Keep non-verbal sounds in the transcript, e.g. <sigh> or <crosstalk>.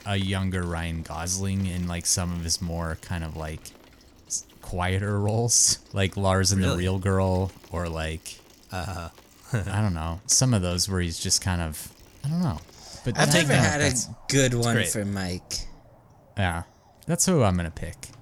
a younger Ryan Gosling in like some of his more kind of like quieter roles, like Lars and really? the Real Girl, or like, uh, uh-huh. <laughs> I don't know, some of those where he's just kind of I don't know. But I've never had that's, a good one for Mike. Yeah, that's who I'm gonna pick.